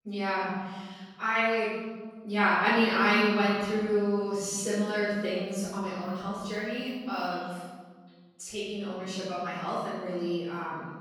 Yeah, I. Yeah, I mean I went through similar things on my own health journey of taking ownership of my health and really um,